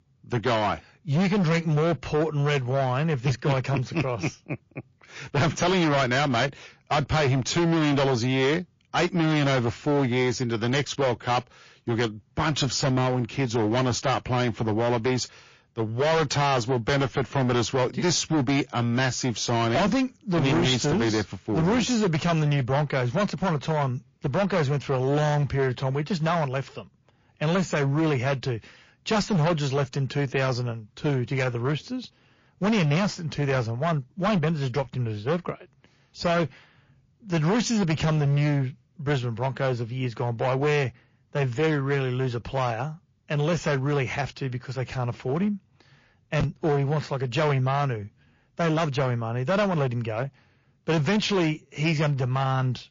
the guy." You can drink more port and red wine if this guy comes across. but I'm telling you right now, mate, I'd pay him two million dollars a year, eight million over four years into the next World Cup. You'll get a bunch of Samoan kids who want to start playing for the Wallabies. The Waratahs will benefit from it as well. This will be a massive signing. I think the and he Roosters needs to be there for four The Roosters years. have become the new Broncos. Once upon a time, the Broncos went through a long period of time where just no one left them, unless they really had to justin hodges left in 2002 to go to the roosters when he announced it in 2001 wayne bennett just dropped him to reserve grade so the roosters have become the new brisbane broncos of years gone by where they very rarely lose a player unless they really have to because they can't afford him and or he wants like a joey manu they love joey manu they don't want to let him go but eventually he's going to demand